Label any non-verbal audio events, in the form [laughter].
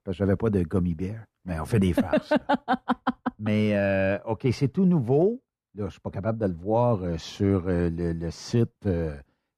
Je euh, n'avais pas de gummy bear. Mais on fait des farces. [laughs] Mais, euh, OK, c'est tout nouveau. Je ne suis pas capable de le voir euh, sur euh, le, le site. Euh,